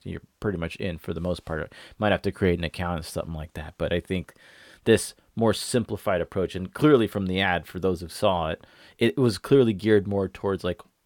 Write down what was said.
and you're pretty much in for the most part, might have to create an account and something like that. But I think this more simplified approach and clearly from the ad, for those who saw it, it was clearly geared more towards like